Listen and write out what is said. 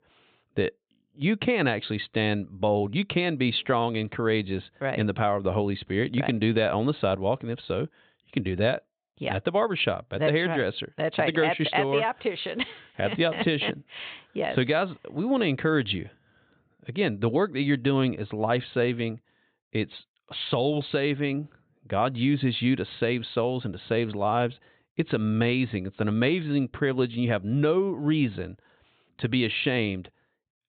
that you can actually stand bold. You can be strong and courageous right. in the power of the Holy Spirit. You right. can do that on the sidewalk. And if so, you can do that yeah. at the barbershop, at, right. at the hairdresser, right. at the grocery store. At the optician. at the optician. yes. So guys, we want to encourage you. Again, the work that you're doing is life saving. It's soul saving. God uses you to save souls and to save lives. It's amazing. It's an amazing privilege, and you have no reason to be ashamed